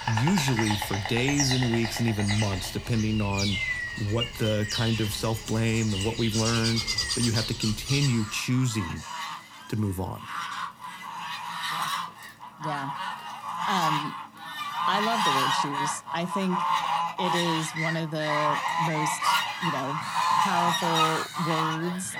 usually for days and weeks and even months depending on what the kind of self-blame and what we've learned that you have to continue choosing to move on yeah yeah um i love the word choose i think it is one of the most you know Powerful words